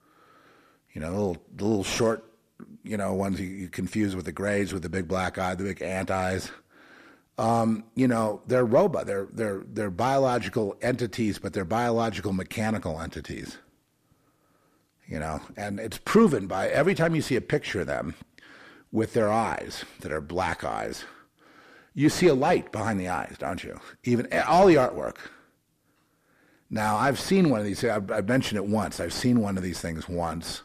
You know, the little, the little short, you know, ones you, you confuse with the greys with the big black eyes, the big ant eyes. Um, you know, they're roba. They're they're they're biological entities, but they're biological mechanical entities. You know, and it's proven by every time you see a picture of them with their eyes that are black eyes. You see a light behind the eyes, don't you? even all the artwork now i've seen one of these I've, I've mentioned it once i've seen one of these things once